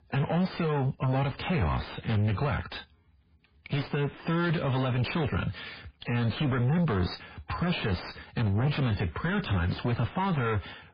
and also a lot of chaos and neglect. He's the third of 11 children, and he remembers precious and regimented prayer times with a father